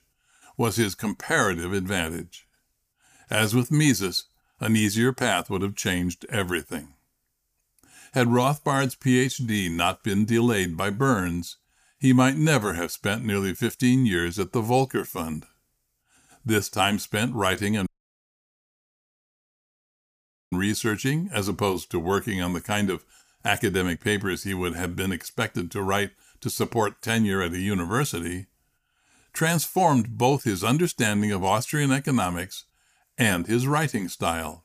was his comparative advantage. As with Mises, an easier path would have changed everything. Had Rothbard's PhD not been delayed by Burns, he might never have spent nearly fifteen years at the Volcker Fund. This time spent writing and researching, as opposed to working on the kind of academic papers he would have been expected to write to support tenure at a university, transformed both his understanding of Austrian economics and his writing style.